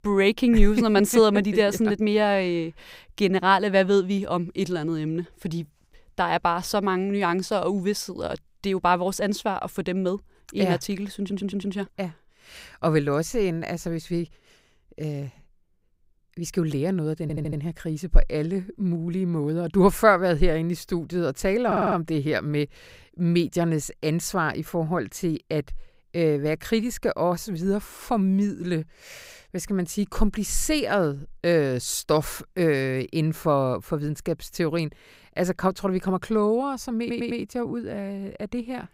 breaking news, når man sidder med de der sådan lidt mere øh, generelle, hvad ved vi om et eller andet emne. Fordi der er bare så mange nuancer og uvidsheder. Det er jo bare vores ansvar at få dem med i ja. en artikel, synes jeg. Ja. Og vel også en, altså hvis vi, øh, vi skal jo lære noget af den her krise på alle mulige måder. Og du har før været herinde i studiet og tale om det her med mediernes ansvar i forhold til at øh, være kritiske og så videre formidle, hvad skal man sige, kompliceret øh, stof øh, inden for, for videnskabsteorien. Altså tror du, vi kommer klogere som medier ud af, af det her?